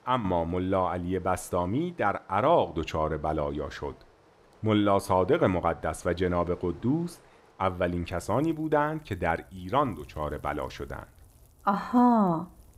اما ملا علی بستامی در عراق دوچار بلایا شد ملا صادق مقدس و جناب قدوس اولین کسانی بودند که در ایران دچار بلا شدند. آها،